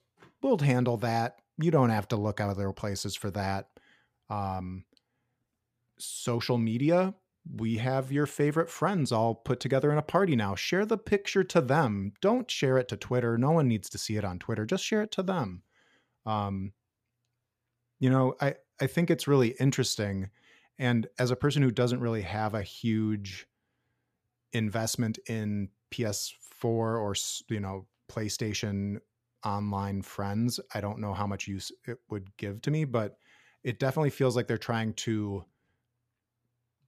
we'll handle that you don't have to look out of their places for that um, social media we have your favorite friends all put together in a party now share the picture to them don't share it to twitter no one needs to see it on twitter just share it to them um, you know I, I think it's really interesting and as a person who doesn't really have a huge investment in ps4 or you know playstation online friends I don't know how much use it would give to me but it definitely feels like they're trying to